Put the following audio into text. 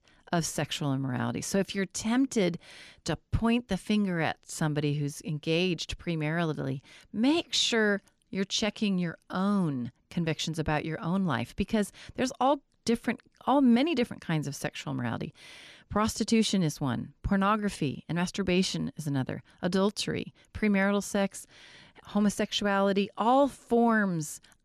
of sexual immorality so if you're tempted to point the finger at somebody who's engaged premaritally make sure you're checking your own Convictions about your own life because there's all different, all many different kinds of sexual morality. Prostitution is one, pornography and masturbation is another, adultery, premarital sex, homosexuality, all forms